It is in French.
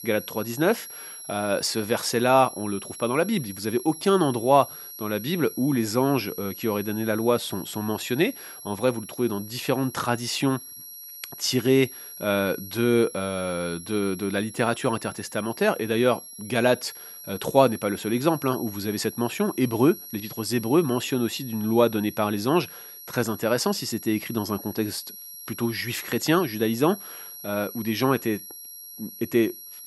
(Galates 3,19). Euh, ce verset-là, on le trouve pas dans la Bible. Vous avez aucun endroit dans la Bible où les anges euh, qui auraient donné la loi sont, sont mentionnés. En vrai, vous le trouvez dans différentes traditions tirées euh, de, euh, de, de la littérature intertestamentaire. Et d'ailleurs, Galates euh, 3 n'est pas le seul exemple hein, où vous avez cette mention. Les titres hébreux mentionnent aussi d'une loi donnée par les anges. Très intéressant, si c'était écrit dans un contexte plutôt juif-chrétien, judaïsant, euh, où des gens étaient, étaient